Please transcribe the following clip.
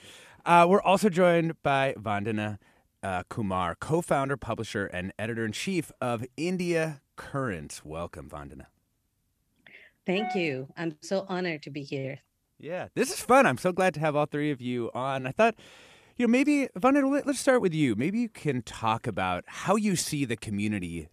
Uh, we're also joined by Vandana uh, Kumar, co founder, publisher, and editor in chief of India. Currents. Welcome, Vandana. Thank you. I'm so honored to be here. Yeah, this is fun. I'm so glad to have all three of you on. I thought, you know, maybe Vandana, let's start with you. Maybe you can talk about how you see the community